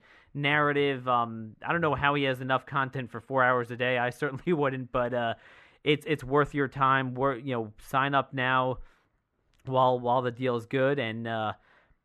narrative. Um I don't know how he has enough content for 4 hours a day. I certainly wouldn't, but uh it's it's worth your time. We're, you know, sign up now while while the deal is good. And uh,